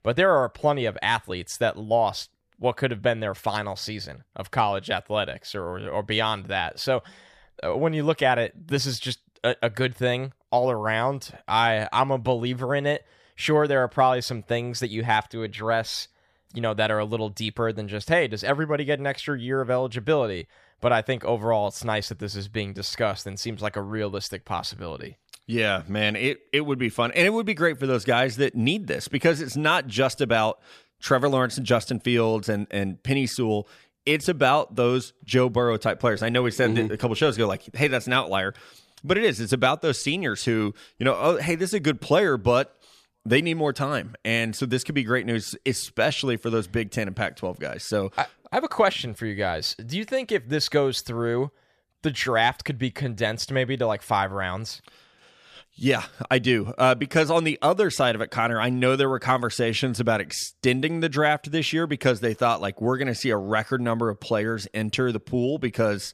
but there are plenty of athletes that lost what could have been their final season of college athletics or or beyond that so uh, when you look at it this is just a, a good thing all around i i'm a believer in it sure there are probably some things that you have to address you know that are a little deeper than just hey does everybody get an extra year of eligibility but I think overall, it's nice that this is being discussed and seems like a realistic possibility. Yeah, man, it it would be fun, and it would be great for those guys that need this because it's not just about Trevor Lawrence and Justin Fields and and Penny Sewell. It's about those Joe Burrow type players. I know we said mm-hmm. a couple of shows ago, like, hey, that's an outlier, but it is. It's about those seniors who, you know, oh, hey, this is a good player, but they need more time, and so this could be great news, especially for those Big Ten and pac twelve guys. So. I- I have a question for you guys. Do you think if this goes through, the draft could be condensed maybe to like five rounds? Yeah, I do. Uh, because on the other side of it, Connor, I know there were conversations about extending the draft this year because they thought like we're going to see a record number of players enter the pool because